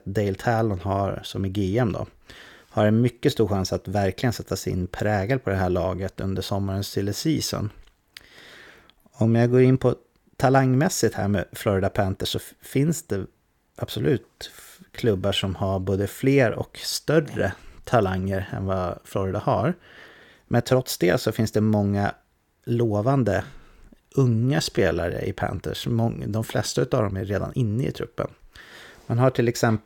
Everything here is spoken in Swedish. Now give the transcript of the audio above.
Dale Tallon har, som i GM, då, har en mycket stor chans att verkligen sätta sin prägel på det här laget under sommarens Silly Season. Om jag går in på talangmässigt här med Florida Panthers så finns det absolut Klubbar som har både fler och större talanger än vad Florida har. Men trots det så finns det många lovande unga spelare i Panthers. De flesta av dem är redan inne i truppen. Man har till